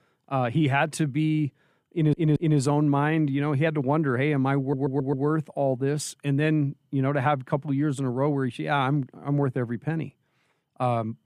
he had to be in his own mind, you know. He had to wonder, hey, am I worth all this? And then, you know, to have a couple of years in a row where he, yeah, am I'm, I'm worth every penny. Um,